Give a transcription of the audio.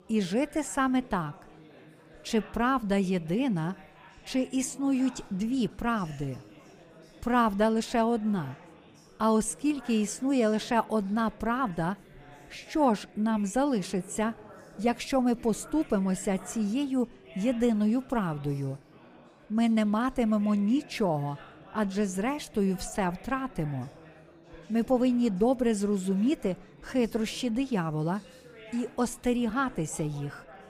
і жити саме так, чи правда єдина, чи існують дві правди? Правда лише одна. А оскільки існує лише одна правда, що ж нам залишиться, якщо ми поступимося цією єдиною правдою? Ми не матимемо нічого, адже зрештою, все втратимо. Ми повинні добре зрозуміти хитрощі диявола і остерігатися їх.